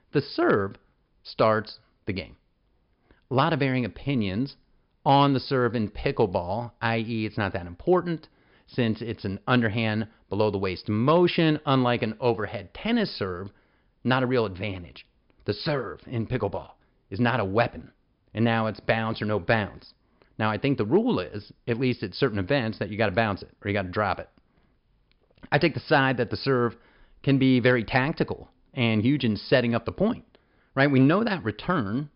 The serve starts the game. A lot of varying opinions on the serve in pickleball, i.e., it's not that important since it's an underhand below the waist motion, unlike an overhead tennis serve, not a real advantage. The serve in pickleball is not a weapon and now it's bounce or no bounce. Now I think the rule is at least at certain events that you got to bounce it or you got to drop it. I take the side that the serve can be very tactical and huge in setting up the point. Right? We know that return